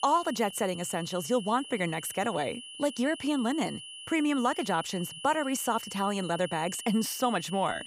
all the jet setting essentials you'll want for your next getaway, like European linen, premium luggage options, buttery soft Italian leather bags, and so much more.